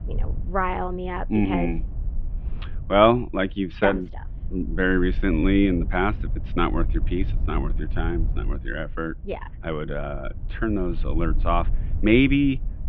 you know rile me up because. -hmm. Well, like you've said. Very recently in the past, if it's not worth your piece, it's not worth your time, it's not worth your effort. Yeah, I would uh, turn those alerts off. Maybe